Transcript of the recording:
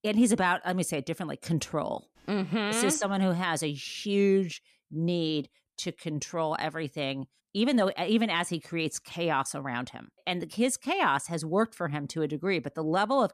and he's about. Let me say it differently. Control. Mm -hmm. This is someone who has a huge need to control everything, even though, even as he creates chaos around him, and his chaos has worked for him to a degree. But the level of